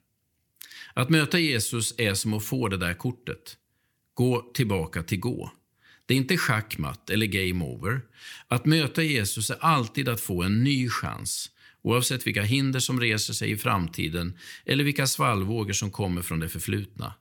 Att möta Jesus är som att få det där kortet. Gå tillbaka till gå. Det är inte schackmatt eller game over. Att möta Jesus är alltid att få en ny chans, oavsett vilka hinder som reser sig i framtiden eller vilka svallvågor som kommer från det förflutna.